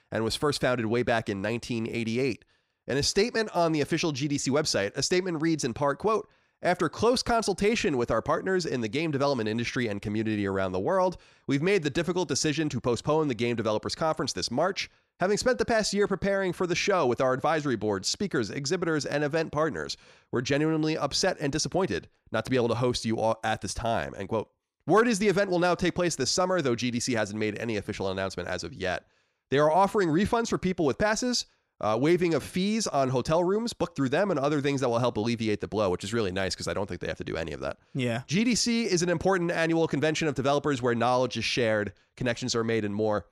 and was first founded way back in 1988 in a statement on the official gdc website a statement reads in part quote after close consultation with our partners in the game development industry and community around the world we've made the difficult decision to postpone the game developers conference this march Having spent the past year preparing for the show with our advisory board, speakers, exhibitors, and event partners, we're genuinely upset and disappointed not to be able to host you all at this time. And quote, word is the event will now take place this summer, though GDC hasn't made any official announcement as of yet. They are offering refunds for people with passes, uh, waiving of fees on hotel rooms, booked through them, and other things that will help alleviate the blow, which is really nice because I don't think they have to do any of that. Yeah, GDC is an important annual convention of developers where knowledge is shared, connections are made and more.